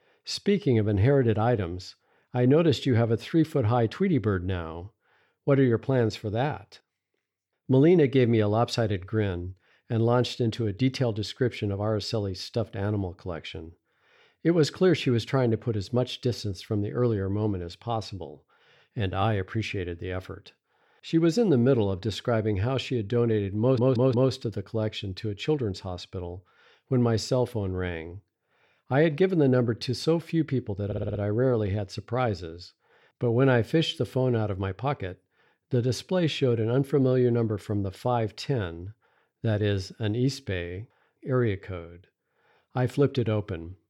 Speaking of inherited items, I noticed you have a three foot high Tweety bird now. What are your plans for that? Melina gave me a lopsided grin and launched into a detailed description of Araceli's stuffed animal collection. It was clear she was trying to put as much distance from the earlier moment as possible, and I appreciated the effort. She was in the middle of describing how she had donated most of the collection to a children's hospital. When my cell phone rang, I had given the number to so few people that I rarely had surprises. But when I fished the phone out of my pocket, the display showed an unfamiliar number from the 510, that is, an East Bay, area code. I flipped it open.